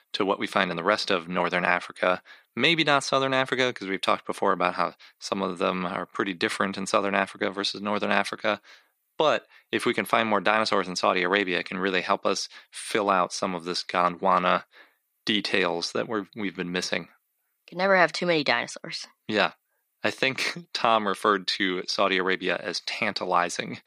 to what we find in the rest of Northern Africa. Maybe not Southern Africa, because we've talked before about how some of them are pretty different in Southern Africa versus Northern Africa. But if we can find more dinosaurs in Saudi Arabia, it can really help us fill out some of this Gondwana details that we're, we've been missing. Can never have too many dinosaurs. Yeah. I think Tom referred to Saudi Arabia as tantalizing